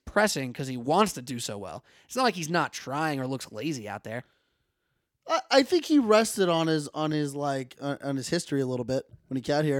pressing because he wants to do so well it's not like he's not trying or looks lazy out there i, I think he rested on his on his like uh, on his history a little bit when he got